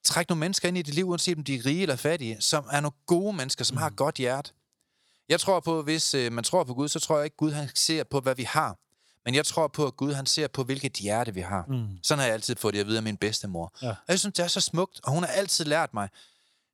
trække nogle mennesker ind i dit liv, uanset om de er rige eller fattige, som er nogle gode mennesker, som mm. har et godt hjerte. Jeg tror på, at hvis man tror på Gud, så tror jeg ikke, at Gud han ser på, hvad vi har. Men jeg tror på, at Gud han ser på, hvilket hjerte vi har. Mm. Sådan har jeg altid fået det at vide af min bedstemor. Ja. Og jeg synes, det er så smukt, og hun har altid lært mig,